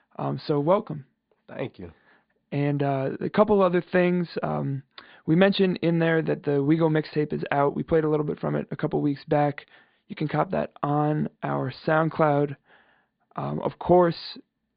Um, so welcome. Thank you. And uh, a couple other things. Um, we mentioned in there that the WeGo mixtape is out. We played a little bit from it a couple weeks back. You can cop that on our SoundCloud. Um, of course,